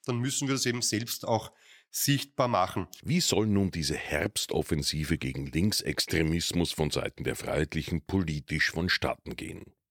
dann müssen wir das eben selbst auch sichtbar machen. Wie soll nun diese Herbstoffensive gegen Linksextremismus von Seiten der Freiheitlichen politisch vonstatten gehen?